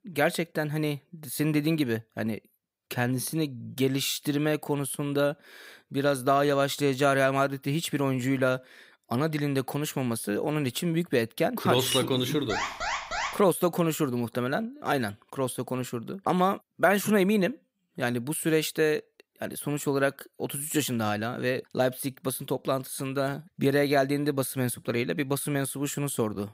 gerçekten hani senin dediğin gibi hani kendisini geliştirme konusunda biraz daha yavaşlayacağı Real yani Madrid'de hiçbir oyuncuyla ana dilinde konuşmaması onun için büyük bir etken. Kroos'la Haç... konuşurdu. Kroos'la konuşurdu muhtemelen. Aynen. Kroos'la konuşurdu. Ama ben şuna eminim. Yani bu süreçte yani sonuç olarak 33 yaşında hala ve Leipzig basın toplantısında bir yere geldiğinde basın mensuplarıyla bir basın mensubu şunu sordu.